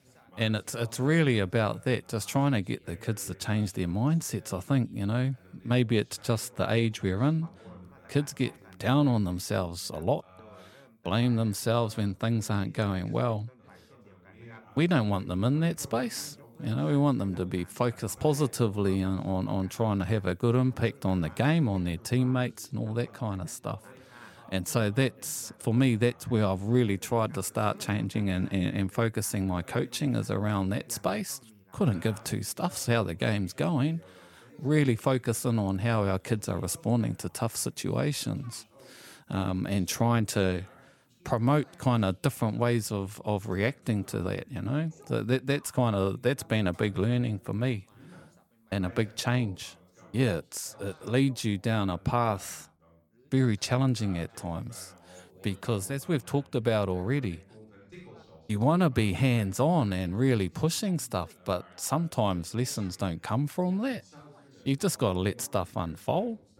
And it's, it's really about that, just trying to get the kids to change their mindsets. I think, you know, maybe it's just the age we're in. Kids get down on themselves a lot, blame themselves when things aren't going well. We don't want them in that space. You know, we want them to be focused positively on, on on trying to have a good impact on the game, on their teammates, and all that kind of stuff. And so that's for me. That's where I've really tried to start changing and and, and focusing my coaching is around that space. Couldn't give two stuffs how the game's going. Really focusing on how our kids are responding to tough situations, um, and trying to. Promote kind of different ways of, of reacting to that, you know. So that, that's kind of that's been a big learning for me, and a big change. Yeah, it's, it leads you down a path, very challenging at times, because as we've talked about already, you want to be hands on and really pushing stuff, but sometimes lessons don't come from that. You've just got to let stuff unfold,